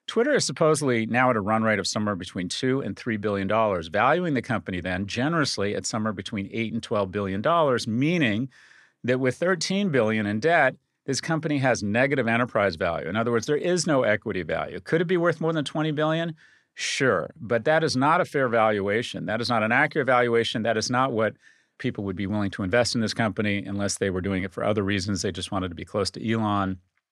Twitter is supposedly now at a run rate of somewhere between 2 and 3 billion dollars, valuing the company then generously at somewhere between 8 and 12 billion dollars, meaning that with 13 billion in debt, this company has negative enterprise value. In other words, there is no equity value. Could it be worth more than 20 billion? Sure, but that is not a fair valuation. That is not an accurate valuation. That is not what people would be willing to invest in this company unless they were doing it for other reasons they just wanted to be close to Elon